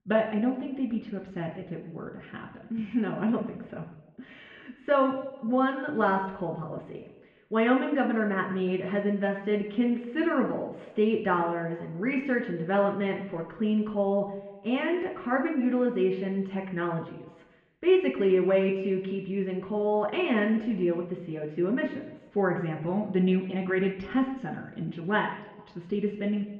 but I don't think they'd be too upset if it were to happen. No, I don't think so. So, one last coal policy. Wyoming Governor Matt Mead has invested considerable state dollars in research and development for clean coal and carbon utilization technologies. Basically, a way to keep using coal and to deal with the CO2 emissions. For example, the new integrated test center in Gillette, which the state is spending